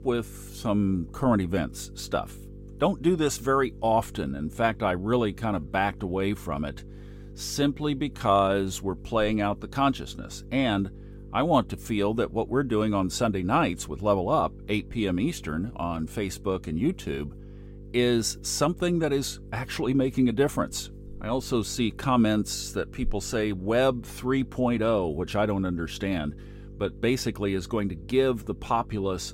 with some current events stuff. Don't do this very often. In fact, I really kind of backed away from it simply because we're playing out the consciousness and. I want to feel that what we're doing on Sunday nights with Level Up, 8 p.m. Eastern on Facebook and YouTube, is something that is actually making a difference. I also see comments that people say Web 3.0, which I don't understand, but basically is going to give the populace